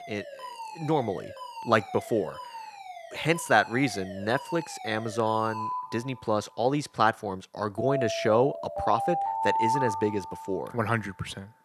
it normally like before. Hence that reason Netflix, Amazon, Disney plus, all these platforms are going to show a profit that isn't as big as before 100%. So